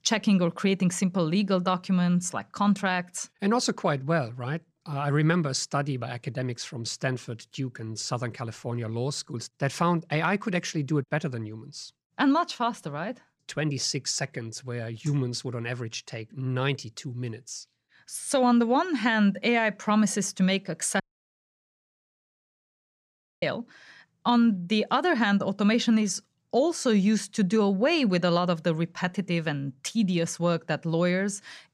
Checking or creating simple legal documents like contracts. And also quite well, right? Uh, I remember a study by academics from Stanford, Duke, and Southern California law schools that found AI could actually do it better than humans. And much faster, right? 26 seconds, where humans would on average take 92 minutes. So, on the one hand, AI promises to make accessible scale. On the other hand, automation is also used to do away with a lot of the repetitive and tedious work that lawyers